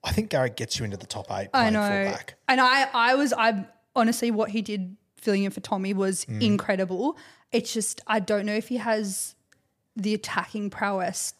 I think Garrett gets you into the top eight. I know, back. and I—I was—I honestly, what he did filling in for Tommy was mm. incredible. It's just I don't know if he has the attacking prowess